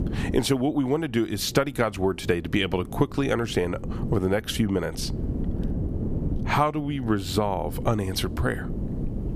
And so, what we want to do is study God's word today to be able to quickly understand over the next few minutes how do we resolve unanswered prayer